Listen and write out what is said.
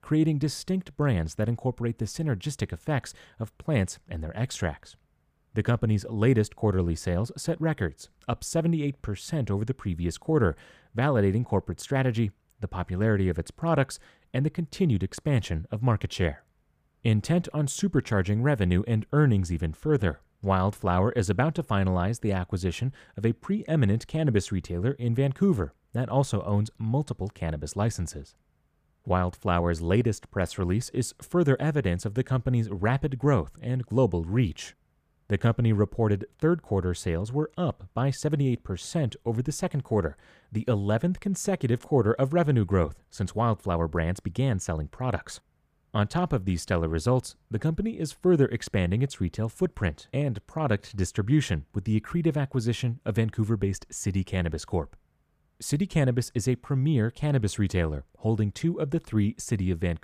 creating distinct brands that incorporate the synergistic effects of plants and their extracts. The company's latest quarterly sales set records, up 78% over the previous quarter, validating corporate strategy, the popularity of its products, and the continued expansion of market share. Intent on supercharging revenue and earnings even further, Wildflower is about to finalize the acquisition of a preeminent cannabis retailer in Vancouver that also owns multiple cannabis licenses. Wildflower's latest press release is further evidence of the company's rapid growth and global reach. The company reported third quarter sales were up by 78% over the second quarter, the 11th consecutive quarter of revenue growth since Wildflower brands began selling products. On top of these stellar results, the company is further expanding its retail footprint and product distribution with the accretive acquisition of Vancouver-based City Cannabis Corp. City Cannabis is a premier cannabis retailer, holding two of the three City of